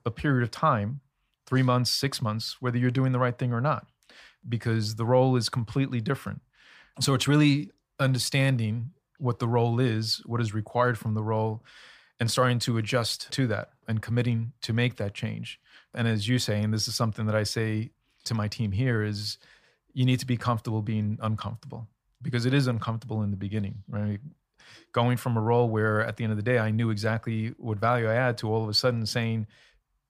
a period of time, three months, six months, whether you're doing the right thing or not. Because the role is completely different. So it's really understanding what the role is, what is required from the role, and starting to adjust to that and committing to make that change. And as you say, and this is something that I say to my team here, is you need to be comfortable being uncomfortable because it is uncomfortable in the beginning, right? Going from a role where at the end of the day I knew exactly what value I add to all of a sudden saying,